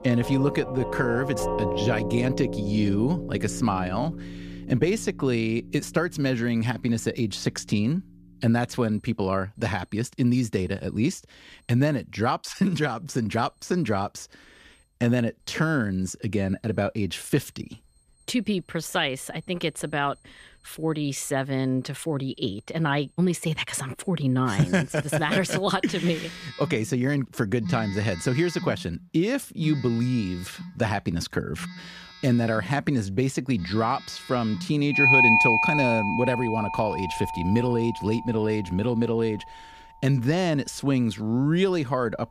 And if you look at the curve, it's a gigantic U, like a smile. And basically, it starts measuring happiness at age 16. And that's when people are the happiest in these data, at least. And then it drops and drops and drops and drops. And then it turns again at about age 50. To be precise, I think it's about 47 to 48. And I only say that because I'm 49. And so this matters a lot to me. Okay, so you're in for good times ahead. So here's the question. If you believe the happiness curve and that our happiness basically drops from teenagerhood until kind of whatever you want to call age 50, middle age, late middle age, middle middle age, and then it swings really hard